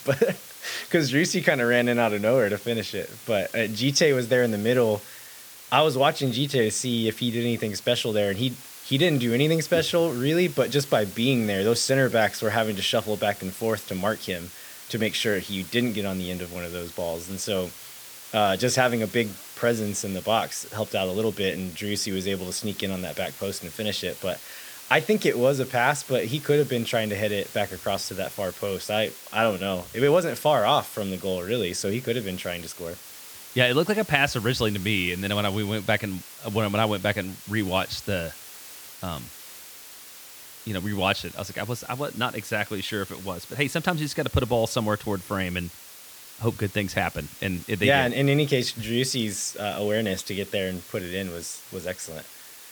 but because Juicy kind of ran in out of nowhere to finish it. But Gite uh, was there in the middle. I was watching Gta to see if he did anything special there, and he he didn't do anything special really. But just by being there, those center backs were having to shuffle back and forth to mark him. To make sure he didn't get on the end of one of those balls, and so uh, just having a big presence in the box helped out a little bit, and Drusi was able to sneak in on that back post and finish it. But I think it was a pass, but he could have been trying to hit it back across to that far post. I, I don't know if it, it wasn't far off from the goal, really, so he could have been trying to score. Yeah, it looked like a pass originally to me, and then when I we went back and when when I went back and rewatched the. Um... You know, we watched it. I was like, I was, I was, not exactly sure if it was, but hey, sometimes you just got to put a ball somewhere toward frame and hope good things happen. And they yeah, and in any case, Juicy's uh, awareness to get there and put it in was was excellent.